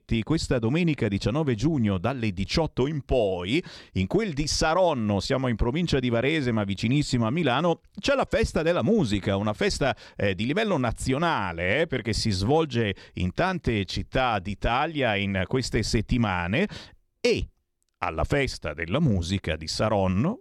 questa domenica 19 giugno dalle 18 in poi, in quel di Saronno, siamo in provincia di Varese ma vicinissimo a Milano, c'è la festa della musica, una festa eh, di livello nazionale eh, perché si svolge. In tante città d'Italia in queste settimane e alla festa della musica di Saronno,